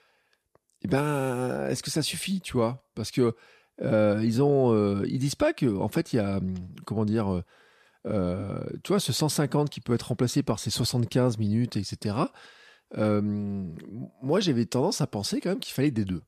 et ben, est-ce que ça suffit, tu vois Parce que euh, ils ont, euh, ils disent pas que en fait, il y a comment dire. Euh, euh, tu vois ce 150 qui peut être remplacé par ces 75 minutes etc euh, moi j'avais tendance à penser quand même qu'il fallait des deux